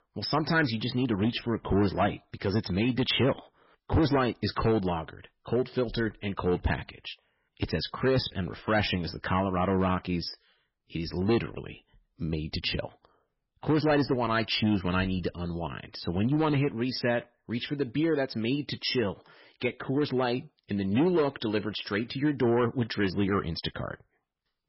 Well, sometimes you just need to reach for a Coors Light because it's made to chill. Coors Light is cold lagered, cold filtered, and cold packaged. It's as crisp and refreshing as the Colorado Rockies. It is literally made to chill. Coors Light is the one I choose when I need to unwind. So when you want to hit reset, reach for the beer that's made to chill. Get Coors Light in the new look delivered straight to your door with Drizzly or Instacart.